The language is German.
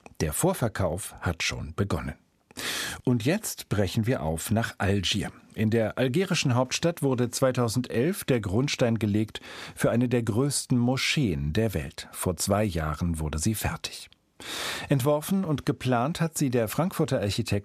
Der Vorverkauf hat schon begonnen. Und jetzt brechen wir auf nach Algier. In der algerischen Hauptstadt wurde 2011 der Grundstein gelegt für eine der größten Moscheen der Welt. Vor zwei Jahren wurde sie fertig. Entworfen und geplant hat sie der Frankfurter